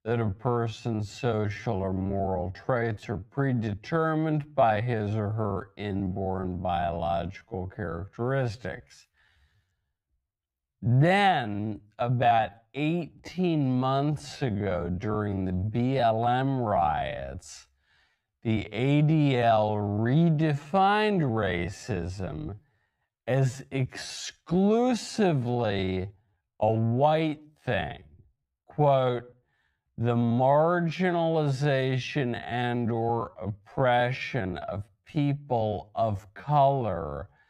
that a person's social or moral traits are predetermined by his or her inborn biological characteristics. Then, about 18 months ago during the BLM riots, the ADL redefined racism. As exclusively a white thing, quote, the marginalization and/or oppression of people of color